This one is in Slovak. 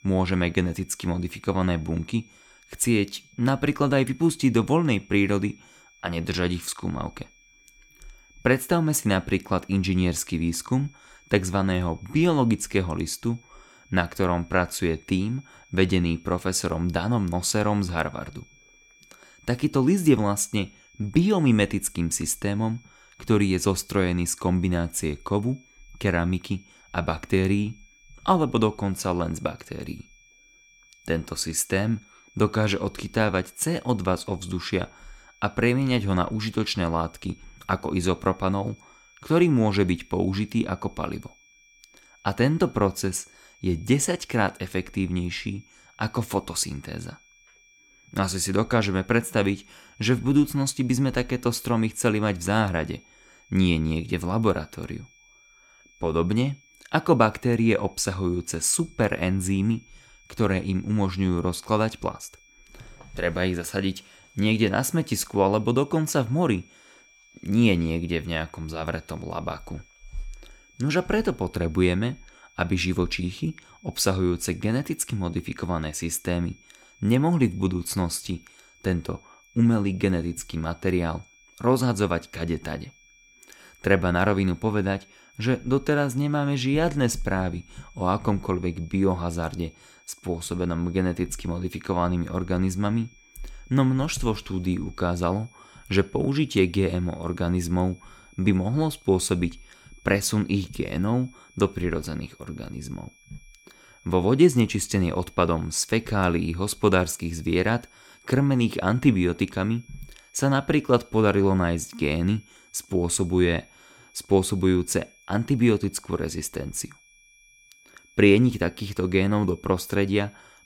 môžeme geneticky modifikované bunky chcieť napríklad aj vypustiť do voľnej prírody a nedržať ich v skúmavke. Predstavme si napríklad inžinierský výskum tzv. biologického listu, na ktorom pracuje tím vedený profesorom Danom Noserom z Harvardu. Takýto list je vlastne biomimetickým systémom, ktorý je zostrojený z kombinácie kovu, keramiky, a baktérií, alebo dokonca len z baktérií. Tento systém dokáže odchytávať CO2 z ovzdušia a premieňať ho na užitočné látky ako izopropanol, ktorý môže byť použitý ako palivo. A tento proces je 10 krát efektívnejší ako fotosyntéza. Asi si dokážeme predstaviť, že v budúcnosti by sme takéto stromy chceli mať v záhrade, nie niekde v laboratóriu. Podobne ako baktérie obsahujúce superenzýmy, ktoré im umožňujú rozkladať plast. Treba ich zasadiť niekde na smetisku alebo dokonca v mori, nie niekde v nejakom zavretom labaku. Nož a preto potrebujeme, aby živočíchy obsahujúce geneticky modifikované systémy nemohli v budúcnosti tento umelý genetický materiál rozhadzovať kade tade. Treba na rovinu povedať, že doteraz nemáme žiadne správy o akomkoľvek biohazarde spôsobenom geneticky modifikovanými organizmami, no množstvo štúdí ukázalo, že použitie GMO organizmov by mohlo spôsobiť presun ich génov do prirodzených organizmov. Vo vode znečistený odpadom z fekálií hospodárskych zvierat, krmených antibiotikami, sa napríklad podarilo nájsť gény, spôsobujúce antibiotickú rezistenciu. Prienik takýchto génov do prostredia